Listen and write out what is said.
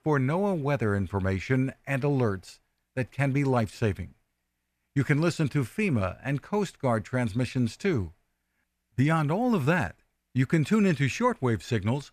for NOAA weather information and alerts that can be life saving. You can listen to FEMA and Coast Guard transmissions too. Beyond all of that, you can tune into shortwave signals